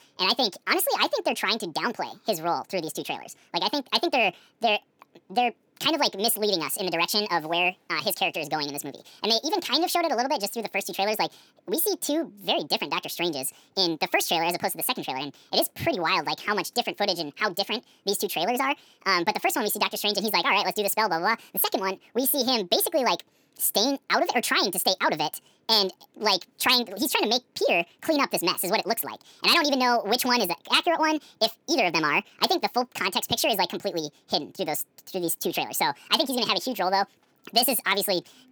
and I think, honestly, I think they're trying to downplay his role through these two trailers. Like, I think, I think they're, they're, they're kind of like misleading us in the direction of where uh, his character is going in this movie, and they even kind of showed it a little bit just through the first two trailers, like. We see two very different Dr. Stranges in the first trailer as opposed to the second trailer. And it is pretty wild, like how much different footage and how different these two trailers are. Um, but the first one, we see Dr. Strange and he's like, all right, let's do this spell, blah, blah, blah. The second one, we see him basically like staying out of it or trying to stay out of it and like trying, he's trying to make Peter clean up this mess is what it looks like. And I don't even know which one is the accurate one. If either of them are, I think the full context picture is like completely hidden through those through these two trailers. So I think he's gonna have a huge role though. This is obviously